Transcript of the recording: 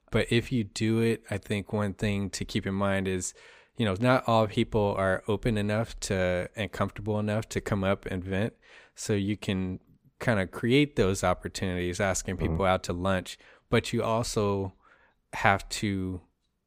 but if you do it I think one thing to keep in mind is you know not all people are open enough to and comfortable enough to come up and vent so you can kind of create those opportunities asking people mm-hmm. out to lunch but you also have to